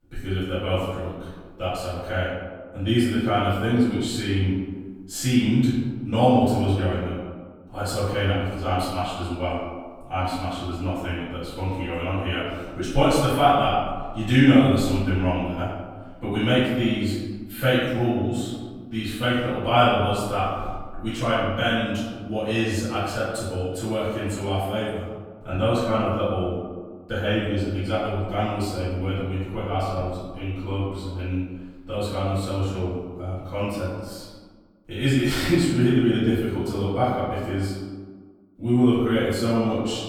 because if they're both drunk, that's okay. And these are the kind of things which seem, seemed normal to us growing up. Oh, it's okay now because I'm smashed as well. I'm smashed, so there's nothing that, that's funky going on here, which points to the fact that you do know that there's something wrong there. But we make these fake rules, these fake little bylaws that. We try and bend what is acceptable to work into our favour. And those kind of little behaviours, and exactly what Dan was saying, the way that we acquit ourselves in clubs and in those kind of social um, contexts, it is, it's really, really difficult to look back at because we will have created so much